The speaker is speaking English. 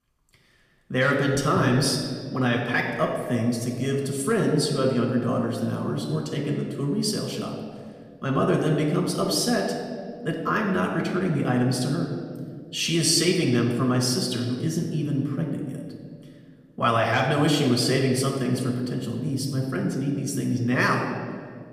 There have been times when I have packed up things to give to friends who have younger daughters than ours or taken them to a resale shop. My mother then becomes upset that I'm not returning the items to her. She is saving them for my sister, who isn't even pregnant yet. While I have no issue with saving some things for a potential niece, my friends need these things now,